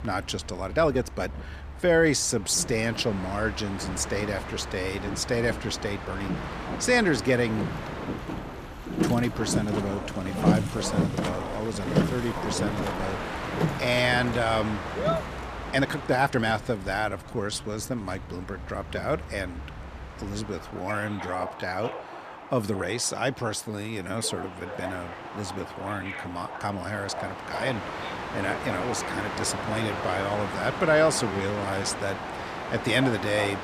not just a lot of delegates, but very substantial margins in state after state, and state after state, Bernie Sanders getting twenty percent of the vote, twenty-five percent of the vote, always under thirty percent of the vote, and um, and the the aftermath of that, of course, was that Mike Bloomberg dropped out and Elizabeth Warren dropped out of the race. I personally, you know, sort of had been a Elizabeth Warren, Kamala Harris kind of guy and and I you know, I was kind of disappointed by all of that, but I also realized that at the end of the day,